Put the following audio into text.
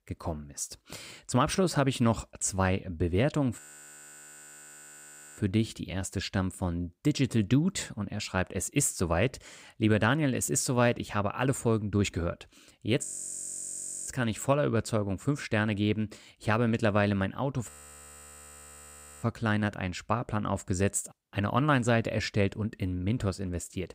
gekommen ist. Zum Abschluss habe ich noch zwei Bewertungen für dich. Die erste stammt von Digital Dude und er schreibt, es ist soweit. Lieber Daniel, es ist soweit. Ich habe alle Folgen durchgehört. Jetzt kann ich voller Überzeugung fünf Sterne geben. Ich habe mittlerweile mein Auto verkleinert, einen Sparplan aufgesetzt. Eine Online-Seite erstellt und in Mintos investiert.